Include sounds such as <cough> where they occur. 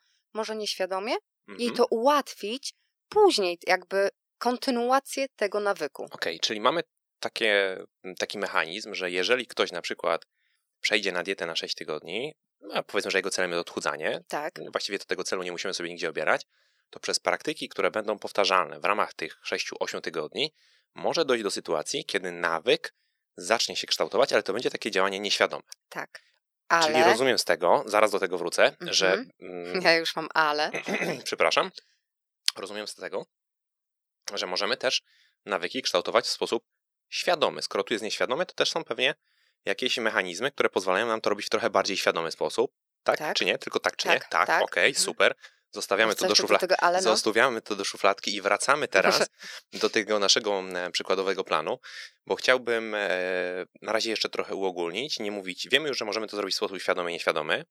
może nieświadomie, i mm-hmm. to ułatwić później jakby kontynuację tego nawyku. Okej, okay, czyli mamy takie, taki mechanizm, że jeżeli ktoś na przykład przejdzie na dietę na sześć tygodni, a powiedzmy, że jego celem jest odchudzanie, tak. właściwie do tego celu nie musimy sobie nigdzie obierać, to przez praktyki, które będą powtarzalne w ramach tych sześciu, osiem tygodni, może dojść do sytuacji, kiedy nawyk zacznie się kształtować, ale to będzie takie działanie nieświadome. Tak. Ale... Czyli rozumiem z tego, zaraz do tego wrócę, mm-hmm. że. Mm, ja już mam, ale. <laughs> Przepraszam. Rozumiem z tego, że możemy też nawyki kształtować w sposób świadomy. Skoro tu jest nieświadomy, to też są pewnie jakieś mechanizmy, które pozwalają nam to robić w trochę bardziej świadomy sposób. Tak, tak. czy nie? Tylko tak czy tak. nie? Tak. tak. Okej, okay, mhm. super. Zostawiamy to do, szufla... do tego, ale, no? Zostawiamy to do szufladki i wracamy teraz do tego naszego przykładowego planu, bo chciałbym e, na razie jeszcze trochę uogólnić nie mówić, wiemy już, że możemy to zrobić w sposób świadomy nieświadomy